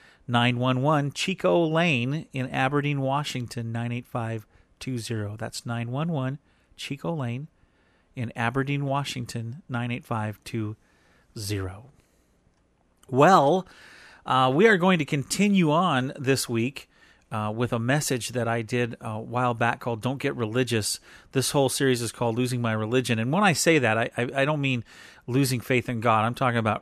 911 Chico Lane in Aberdeen, Washington, 98520. That's 911 Chico Lane. In Aberdeen, Washington, 98520. Well, uh, we are going to continue on this week uh, with a message that I did a while back called Don't Get Religious. This whole series is called Losing My Religion. And when I say that, I, I, I don't mean losing faith in God. I'm talking about